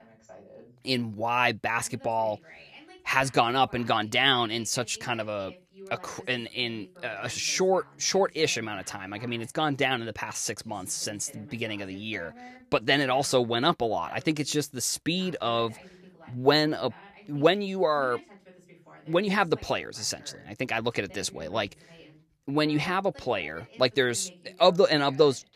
in why basketball has gone up and gone down in such kind of a, a in in a short ish amount of time like i mean it's gone down in the past 6 months since the beginning of the year but then it also went up a lot i think it's just the speed of when a, when you are when you have the players essentially and i think i look at it this way like when you have a player like there's of the and of those